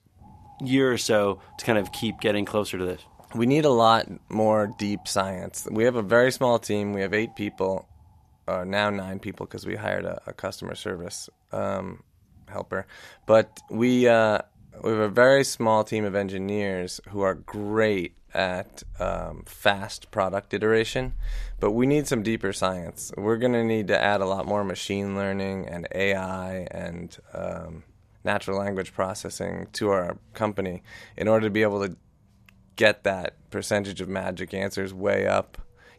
Year or so to kind of keep getting closer to this. We need a lot more deep science. We have a very small team. We have eight people, or now nine people because we hired a, a customer service um, helper. But we uh, we have a very small team of engineers who are great at um, fast product iteration. But we need some deeper science. We're going to need to add a lot more machine learning and AI and um, Natural language processing to our company in order to be able to get that percentage of magic answers way up